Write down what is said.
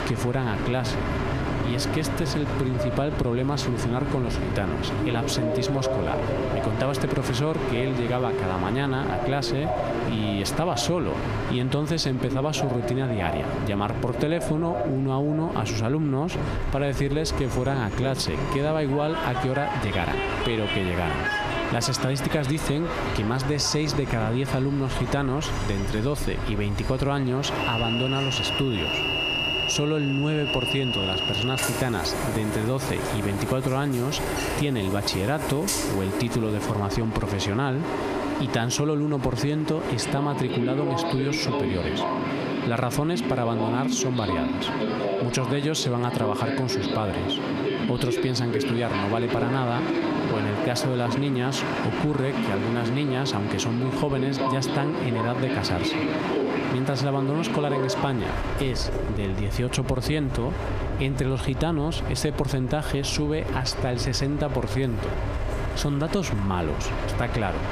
que fueran a clase. Y es que este es el principal problema a solucionar con los gitanos, el absentismo escolar. Me contaba este profesor que él llegaba cada mañana a clase y estaba solo. Y entonces empezaba su rutina diaria, llamar por teléfono uno a uno a sus alumnos para decirles que fueran a clase. Quedaba igual a qué hora llegaran, pero que llegaran. Las estadísticas dicen que más de 6 de cada 10 alumnos gitanos de entre 12 y 24 años abandona los estudios. Solo el 9% de las personas gitanas de entre 12 y 24 años tiene el bachillerato o el título de formación profesional y tan solo el 1% está matriculado en estudios superiores. Las razones para abandonar son variadas. Muchos de ellos se van a trabajar con sus padres. Otros piensan que estudiar no vale para nada, o en el caso de las niñas, ocurre que algunas niñas, aunque son muy jóvenes, ya están en edad de casarse. Mientras el abandono escolar en España es del 18%, entre los gitanos ese porcentaje sube hasta el 60%. Son datos malos, está claro.